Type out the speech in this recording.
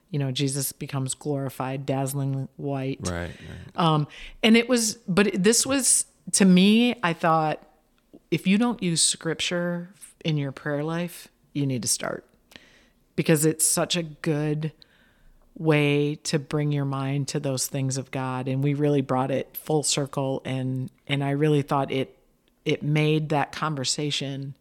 You know, Jesus becomes glorified, dazzling white. Right. right. Um, and it was, but this was to me. I thought, if you don't use scripture in your prayer life, you need to start because it's such a good way to bring your mind to those things of God. And we really brought it full circle, and and I really thought it it made that conversation